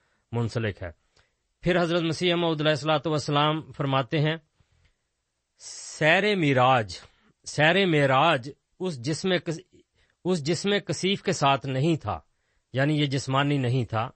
منسلک ہے پھر حضرت مسیح علیہ السلّۃ والسلام فرماتے ہیں سیر میراج سیر معراج اس جسم کس اس جسم کسیف کے ساتھ نہیں تھا یعنی یہ جسمانی نہیں تھا